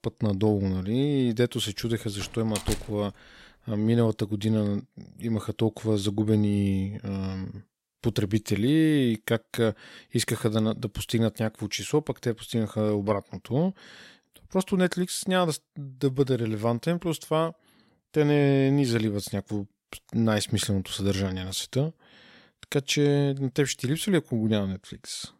път надолу, нали? И дето се чудеха защо има толкова. А, миналата година имаха толкова загубени а, потребители и как искаха да, да постигнат някакво число, пък те постигнаха обратното. Просто Netflix няма да, да бъде релевантен, плюс това те не ни заливат с някакво най-смисленото съдържание на света. Така че на теб ще ти липсва ли ако го няма Netflix?